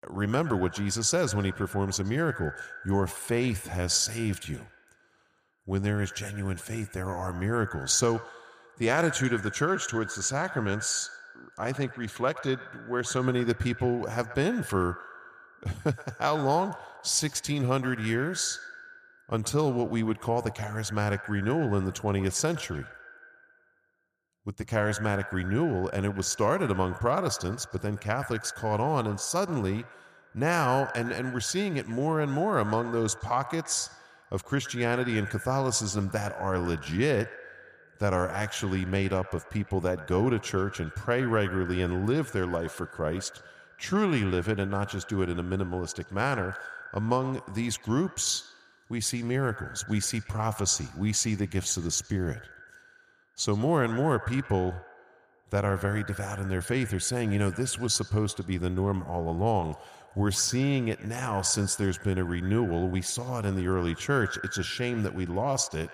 remember what Jesus says when he performs a miracle your faith has saved you. When there is genuine faith, there are miracles. So the attitude of the church towards the sacraments. I think reflected where so many of the people have been for how long? 1600 years? Until what we would call the Charismatic Renewal in the 20th century. With the Charismatic Renewal, and it was started among Protestants, but then Catholics caught on, and suddenly now, and, and we're seeing it more and more among those pockets of Christianity and Catholicism that are legit. That are actually made up of people that go to church and pray regularly and live their life for Christ, truly live it and not just do it in a minimalistic manner. Among these groups, we see miracles, we see prophecy, we see the gifts of the Spirit. So, more and more people that are very devout in their faith are saying, you know, this was supposed to be the norm all along. We're seeing it now since there's been a renewal. We saw it in the early church. It's a shame that we lost it.